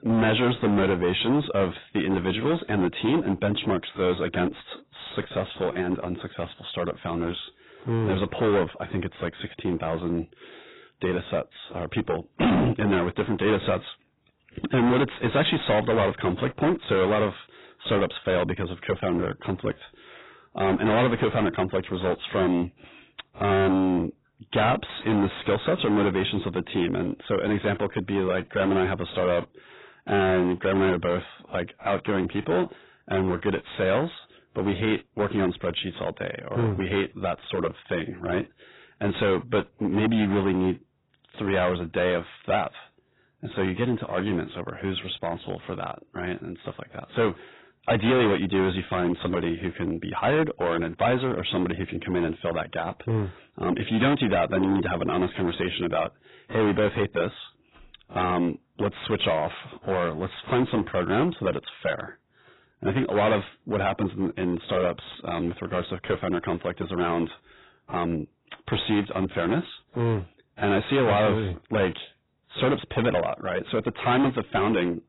measures the motivations of the individuals and the team and benchmarks those against successful and unsuccessful startup founders mm. there's a poll of i think it's like 16,000 data sets or people in there with different data sets and what it's, it's actually solved a lot of conflict points so a lot of startups fail because of co-founder conflict um, and a lot of the co-founder conflict results from um, gaps in the skill sets or motivations of the team. And so an example could be like Graham and I have a startup, and Graham and I are both like outgoing people, and we're good at sales, but we hate working on spreadsheets all day, or hmm. we hate that sort of thing, right? And so, but maybe you really need three hours a day of that. And so you get into arguments over who's responsible for that, right? and stuff like that. So, Ideally, what you do is you find somebody who can be hired or an advisor or somebody who can come in and fill that gap. Mm. Um, if you don't do that, then you need to have an honest conversation about, hey, we both hate this. Um, let's switch off or let's find some program so that it's fair. And I think a lot of what happens in, in startups um, with regards to co founder conflict is around um, perceived unfairness. Mm. And I see a lot Absolutely. of like startups pivot a lot, right? So at the time of the founding,